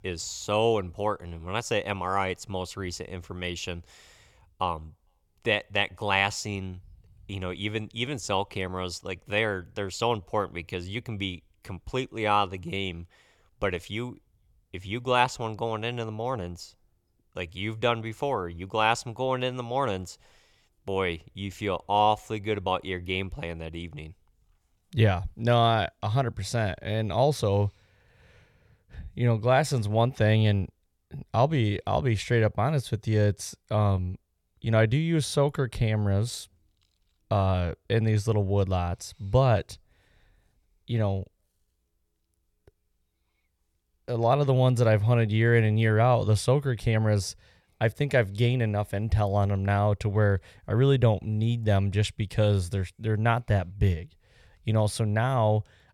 is so important. And when I say MRI, it's most recent information. Um that that glassing, you know, even even cell cameras, like they're they're so important because you can be completely out of the game, but if you if you glass one going into the mornings. Like you've done before. You glass them going in the mornings. Boy, you feel awfully good about your game plan that evening. Yeah. No, a a hundred percent. And also, you know, glassing's one thing, and I'll be I'll be straight up honest with you. It's um, you know, I do use soaker cameras uh in these little wood lots, but you know, a lot of the ones that I've hunted year in and year out, the soaker cameras, I think I've gained enough intel on them now to where I really don't need them just because they're they're not that big. You know, so now